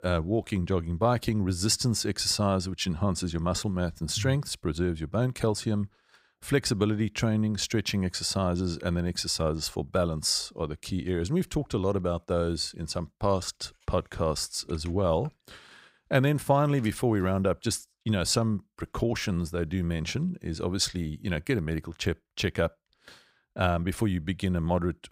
uh, walking jogging biking resistance exercise which enhances your muscle mass and strengths, preserves your bone calcium flexibility training stretching exercises and then exercises for balance are the key areas And we've talked a lot about those in some past podcasts as well and then finally before we round up just you know some precautions they do mention is obviously you know get a medical check checkup um, before you begin a moderate